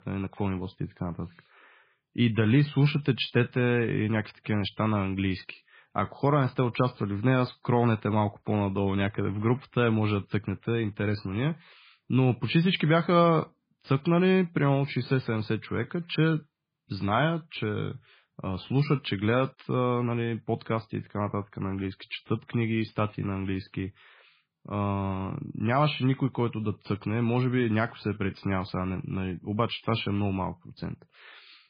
на какво ниво сте и така нататък и дали слушате, четете и някакви такива неща на английски. Ако хора не сте участвали в нея, скролнете малко по-надолу някъде в групата може да цъкнете. Интересно ни Но почти всички бяха цъкнали, примерно 60-70 човека, че знаят, че а, слушат, че гледат нали, подкасти и така нататък на английски. Четат книги и статии на английски. А, нямаше никой, който да цъкне. Може би някой се е притеснял. Нали, обаче това ще е много малък процент.